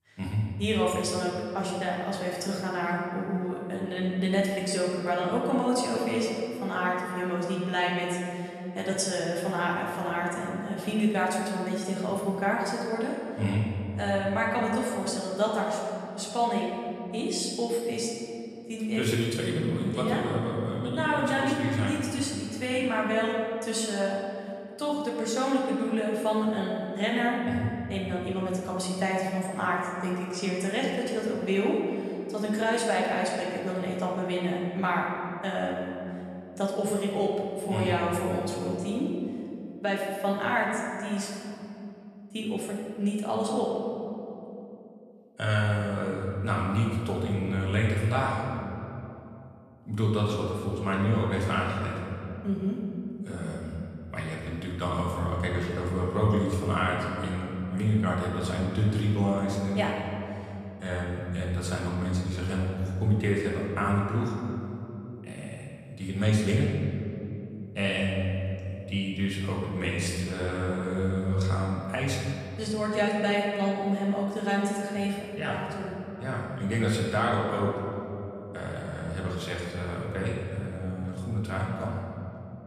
Hierover is dan ook, als je daar als we even teruggaan naar hoe de Netflix doken waar dan ook emotie over is. Van Aard of Jumbo is niet blij met dat ze van Aard en Vingegaard soort van een beetje tegenover elkaar gezet worden. Maar ik kan me toch voorstellen dat daar spanning is. Of is Tussen die twee, bedoel je? Nou, niet tussen die twee, maar wel tussen. Toch de persoonlijke doelen van een renner. Uh-huh. En dan iemand met de capaciteiten van Van Aard denk ik zeer terecht dat je dat ook wil. tot een kruiswijk uitspreekt ik wil een etappe winnen, maar um, dat offer ik op voor uh-huh. jou, voor ons, voor het team. Bij Van Aert, die, die offert niet alles op. Uh, nou, niet tot in uh, lengte van dagen. Ik bedoel, dat is wat hij volgens mij nu ook heeft aangegeven. Uh-huh. Uh, Maar je hebt het natuurlijk dan over, kijk als je het over Roglic, van aard en Wingeguard hebt, dat zijn de drie belangrijkste erin. En dat zijn ook mensen die zich helemaal gecommitteerd hebben aan die ploeg. Die het meest winnen. En die dus ook het meest uh, gaan eisen. Dus het hoort juist bij het plan om hem ook de ruimte te geven daartoe. Ja, en ik denk dat ze daardoor ook uh, hebben gezegd: uh, oké, groene trui kan.